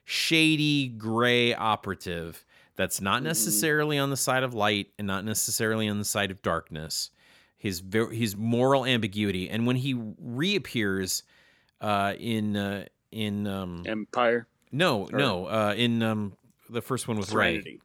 shady, gray operative that's not necessarily on the side of light and not necessarily on the side of darkness. His, his moral ambiguity, and when he reappears, uh, in, uh, in, um, Empire. No, no. Uh, in um, the first one was right.